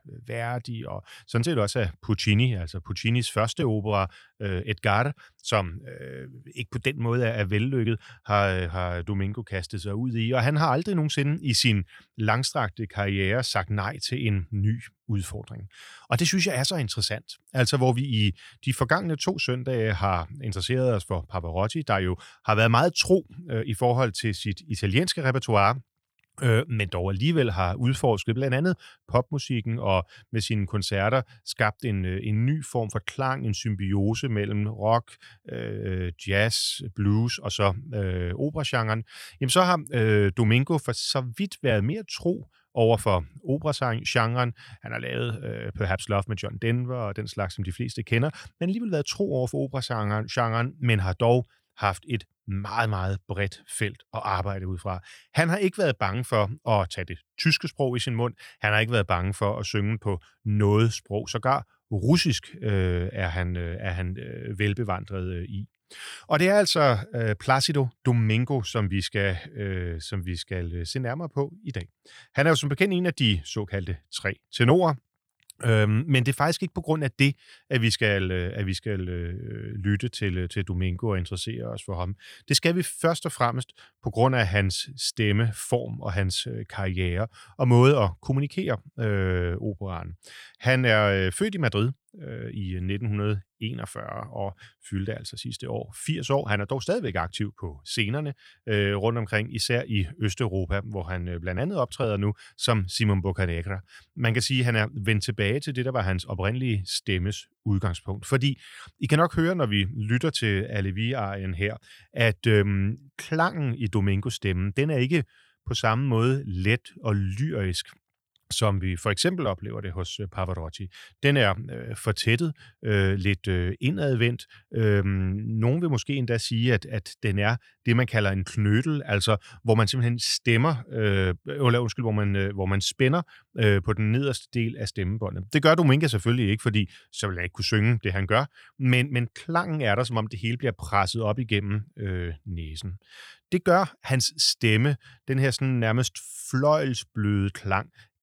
værdi og sådan set også af Puccini, altså Puccini's første opera. Edgar, som ikke på den måde er vellykket, har, har Domingo kastet sig ud i. Og han har aldrig nogensinde i sin langstrakte karriere sagt nej til en ny udfordring. Og det synes jeg er så interessant. Altså hvor vi i de forgangne to søndage har interesseret os for Pavarotti, der jo har været meget tro i forhold til sit italienske repertoire men dog alligevel har udforsket blandt andet popmusikken og med sine koncerter skabt en, en ny form for klang, en symbiose mellem rock, øh, jazz, blues og så øh, operasangeren. Jamen så har øh, Domingo for så vidt været mere tro over for operasangeren. Han har lavet øh, perhaps Love med John Denver og den slags, som de fleste kender, men alligevel været tro over for operasangeren, men har dog haft et meget meget bredt felt at arbejde ud fra. Han har ikke været bange for at tage det tyske sprog i sin mund. Han har ikke været bange for at synge på noget sprog, så gar russisk øh, er han er han, øh, velbevandret i. Og det er altså øh, Placido Domingo, som vi skal øh, som vi skal se nærmere på i dag. Han er jo som bekendt en af de såkaldte tre tenorer. Men det er faktisk ikke på grund af det, at vi skal at vi skal lytte til til Domingo og interessere os for ham. Det skal vi først og fremmest på grund af hans stemmeform og hans karriere og måde at kommunikere øh, operan. Han er født i Madrid i 1941 og fyldte altså sidste år 80 år. Han er dog stadigvæk aktiv på scenerne rundt omkring, især i Østeuropa, hvor han blandt andet optræder nu som Simon Bocanegra. Man kan sige, at han er vendt tilbage til det, der var hans oprindelige stemmes udgangspunkt. Fordi I kan nok høre, når vi lytter til alevi her, at øhm, klangen i Domingos stemme, den er ikke på samme måde let og lyrisk som vi for eksempel oplever det hos Pavarotti. Den er øh, for tæt, øh, lidt øh, indadvendt. Øh, Nogle vil måske endda sige, at, at den er det man kalder en knødel, altså hvor man simpelthen stemmer eller øh, øh, hvor man øh, hvor man spænder øh, på den nederste del af stemmebåndet. Det gør du selvfølgelig ikke, fordi så ville han ikke kunne synge det han gør. Men, men klangen er der, som om det hele bliver presset op igennem øh, næsen. Det gør hans stemme, den her sådan nærmest fløjelsbløde klang.